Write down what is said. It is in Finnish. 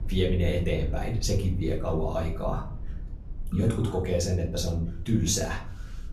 vieminen eteenpäin, sekin vie kauan aikaa. Jotkut no. kokee sen, että se on tylsää,